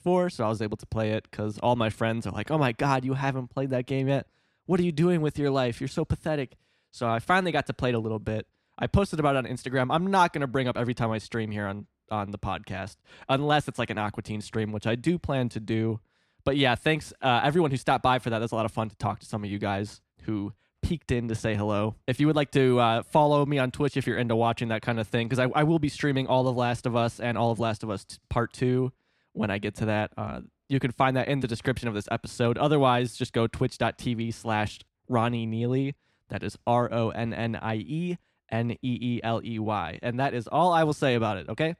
So I was able to play it because all my friends are like, oh my God, you haven't played that game yet. What are you doing with your life? You're so pathetic. So I finally got to play it a little bit. I posted about it on Instagram. I'm not gonna bring up every time I stream here on, on the podcast unless it's like an Aquatine stream, which I do plan to do. But yeah, thanks uh, everyone who stopped by for that. That's a lot of fun to talk to some of you guys who peeked in to say hello. If you would like to uh, follow me on Twitch, if you're into watching that kind of thing, because I, I will be streaming all of Last of Us and all of Last of Us t- Part Two when I get to that. Uh, you can find that in the description of this episode. Otherwise, just go twitch.tv/ronnie neely. That is R-O-N-N-I-E-N-E-E-L-E-Y. And that is all I will say about it, okay?